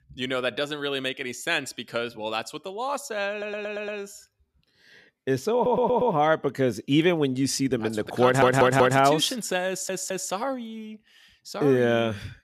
you know, that doesn't really make any sense because, well, that's what the law says. It's so hard because even when you see them that's in the courthouse, the house, says, sorry, sorry. Yeah.